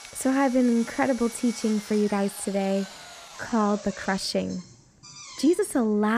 So, I have an incredible teaching for you guys today called the crushing. Jesus